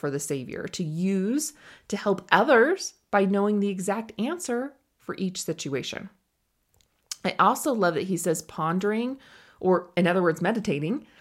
the Savior to use to help others by knowing the exact answer for each situation. I also love that he says, pondering, or in other words, meditating